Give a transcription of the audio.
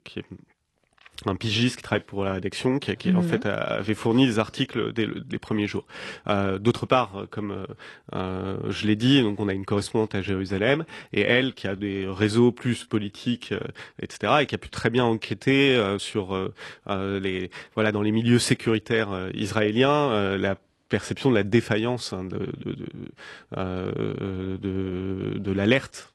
qui est... Un pigiste qui travaille pour la rédaction, qui, qui mmh. en fait, a, avait fourni des articles dès les le, premiers jours. Euh, d'autre part, comme euh, euh, je l'ai dit, donc on a une correspondante à Jérusalem et elle qui a des réseaux plus politiques, euh, etc. et qui a pu très bien enquêter euh, sur euh, les, voilà, dans les milieux sécuritaires euh, israéliens, euh, la perception de la défaillance, hein, de, de, de, euh, de, de l'alerte